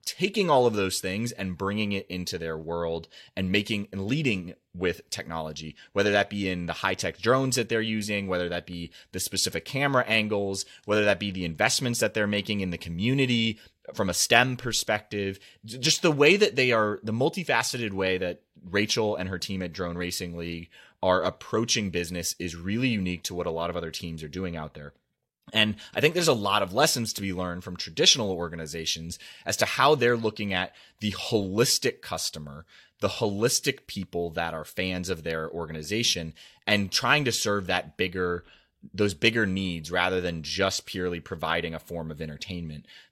taking all of those things and bringing it into their world and making and leading with technology, whether that be in the high tech drones that they're using, whether that be the specific camera angles, whether that be the investments that they're making in the community from a STEM perspective. Just the way that they are, the multifaceted way that Rachel and her team at Drone Racing League are approaching business is really unique to what a lot of other teams are doing out there and i think there's a lot of lessons to be learned from traditional organizations as to how they're looking at the holistic customer the holistic people that are fans of their organization and trying to serve that bigger those bigger needs rather than just purely providing a form of entertainment